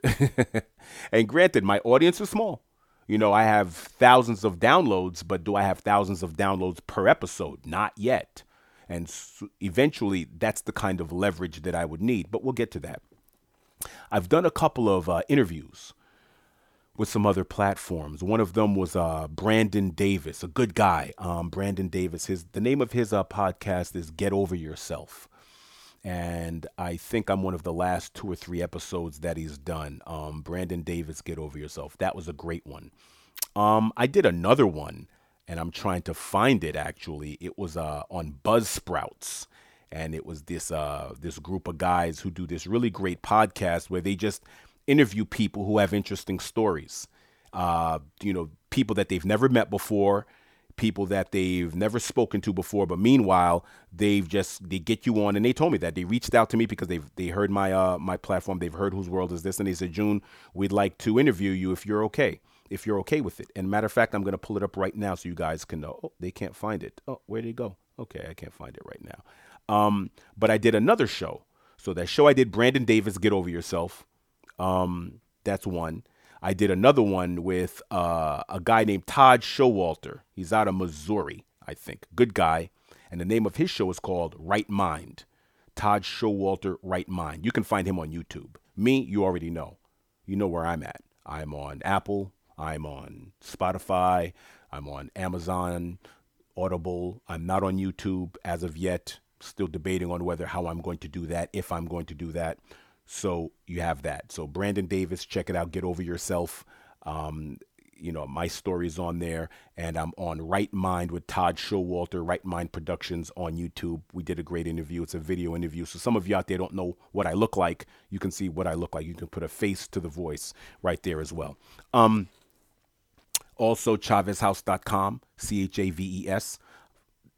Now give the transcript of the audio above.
and granted, my audience is small. You know, I have thousands of downloads, but do I have thousands of downloads per episode? Not yet. And so eventually, that's the kind of leverage that I would need. But we'll get to that. I've done a couple of uh, interviews with some other platforms. One of them was uh, Brandon Davis, a good guy. Um, Brandon Davis, his, the name of his uh, podcast is Get Over Yourself. And I think I'm one of the last two or three episodes that he's done. Um, Brandon Davis, Get Over Yourself. That was a great one. Um, I did another one. And I'm trying to find it actually. It was uh, on Buzzsprouts. And it was this, uh, this group of guys who do this really great podcast where they just interview people who have interesting stories. Uh, you know, people that they've never met before, people that they've never spoken to before. But meanwhile, they've just, they get you on. And they told me that they reached out to me because they've they heard my, uh, my platform, they've heard Whose World Is This? And they said, June, we'd like to interview you if you're okay if you're okay with it and matter of fact i'm going to pull it up right now so you guys can know oh they can't find it oh where did it go okay i can't find it right now um, but i did another show so that show i did brandon davis get over yourself um, that's one i did another one with uh, a guy named todd showalter he's out of missouri i think good guy and the name of his show is called right mind todd showalter right mind you can find him on youtube me you already know you know where i'm at i'm on apple I'm on Spotify. I'm on Amazon, Audible. I'm not on YouTube as of yet. Still debating on whether how I'm going to do that, if I'm going to do that. So you have that. So, Brandon Davis, check it out. Get over yourself. Um, you know, my story's on there. And I'm on Right Mind with Todd Showalter, Right Mind Productions on YouTube. We did a great interview. It's a video interview. So, some of you out there don't know what I look like. You can see what I look like. You can put a face to the voice right there as well. Um, also, ChavezHouse.com, chave